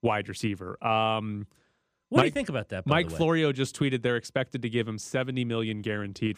wide receiver. Um, what do Mike, you think about that? By Mike the way? Florio just tweeted they're expected to give him 70 million guaranteed